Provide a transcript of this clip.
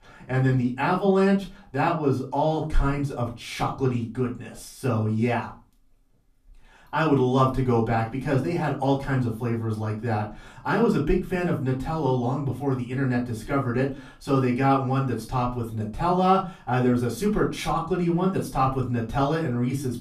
and then the avalanche that was all kinds of chocolaty goodness. So yeah. I would love to go back because they had all kinds of flavors like that. I was a big fan of Nutella long before the internet discovered it, so they got one that's topped with Nutella. Uh, there's a super chocolatey one that's topped with Nutella and Reese's